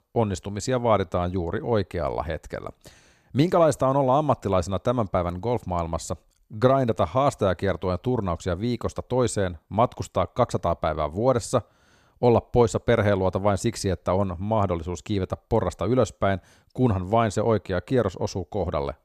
onnistumisia vaaditaan juuri oikealla hetkellä. Minkälaista on olla ammattilaisena tämän päivän golfmaailmassa? Grindata haastajakiertojen turnauksia viikosta toiseen, matkustaa 200 päivää vuodessa. Olla poissa perheenluota vain siksi, että on mahdollisuus kiivetä porrasta ylöspäin, kunhan vain se oikea kierros osuu kohdalle